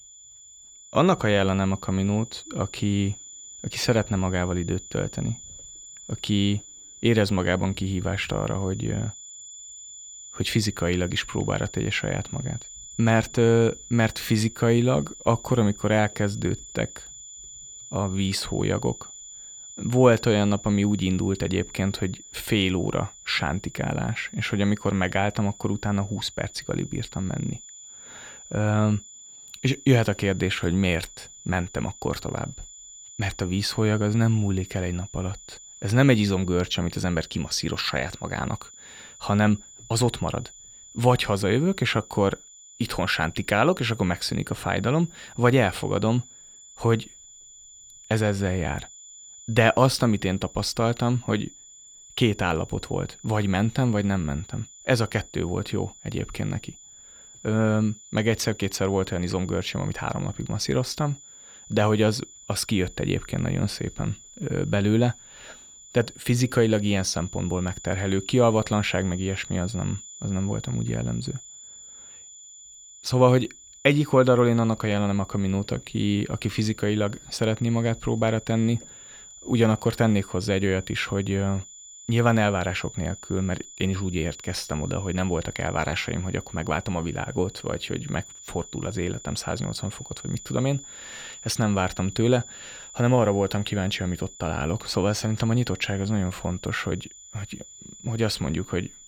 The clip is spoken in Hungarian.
Annak ajánlanám a jelenem aki, aki szeretne magával időt tölteni. Aki érez magában kihívást arra, hogy, hogy fizikailag is próbára tegye saját magát. Mert, mert fizikailag akkor, amikor elkezdődtek a vízhólyagok, volt olyan nap, ami úgy indult egyébként, hogy fél óra sántikálás, és hogy amikor megálltam, akkor utána 20 percig bírtam menni. Üm. És jöhet a kérdés, hogy miért mentem akkor tovább. Mert a vízholyag az nem múlik el egy nap alatt. Ez nem egy izomgörcs, amit az ember kimasszíros saját magának, hanem az ott marad, vagy hazajövök, és akkor itthon sántikálok, és akkor megszűnik a fájdalom. Vagy elfogadom, hogy ez ezzel jár. De azt, amit én tapasztaltam, hogy két állapot volt. Vagy mentem, vagy nem mentem. Ez a kettő volt jó egyébként neki. meg egyszer-kétszer volt olyan izomgörcsöm, amit három napig masszíroztam, de hogy az, az kijött egyébként nagyon szépen belőle. Tehát fizikailag ilyen szempontból megterhelő kialvatlanság, meg ilyesmi, az nem, az nem voltam úgy jellemző. Szóval, hogy egyik oldalról én annak a jelenem a kaminót, aki, aki fizikailag szeretné magát próbára tenni, ugyanakkor tennék hozzá egy olyat is, hogy uh, nyilván elvárások nélkül, mert én is úgy értkeztem oda, hogy nem voltak elvárásaim, hogy akkor megváltam a világot, vagy hogy megfordul az életem 180 fokot, vagy mit tudom én. Ezt nem vártam tőle, hanem arra voltam kíváncsi, amit ott találok. Szóval szerintem a nyitottság az nagyon fontos, hogy, hogy, hogy azt mondjuk, hogy